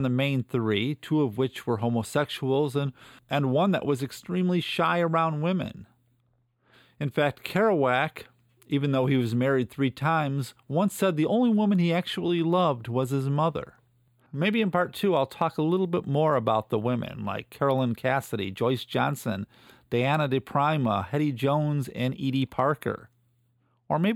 the main three two of which were homosexuals and, and one that was extremely shy around women in fact kerouac even though he was married three times once said the only woman he actually loved was his mother. maybe in part two i'll talk a little bit more about the women like carolyn cassidy joyce johnson diana de prima hetty jones and edie parker or